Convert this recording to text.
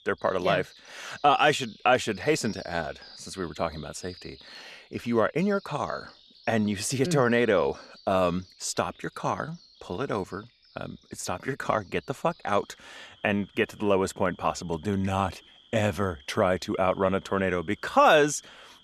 their part of yeah. life. Uh, i should I should hasten to add, since we were talking about safety, if you are in your car and you see a mm. tornado, um, stop your car. Pull it over. Um, stop your car. Get the fuck out, and get to the lowest point possible. Do not ever try to outrun a tornado because